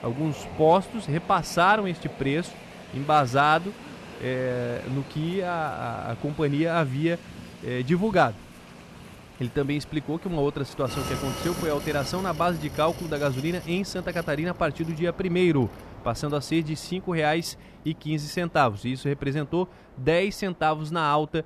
alguns postos repassaram este preço Embasado eh, no que a, a companhia havia eh, divulgado. Ele também explicou que uma outra situação que aconteceu foi a alteração na base de cálculo da gasolina em Santa Catarina a partir do dia 1, passando a ser de R$ 5,15. Isso representou 10 centavos na alta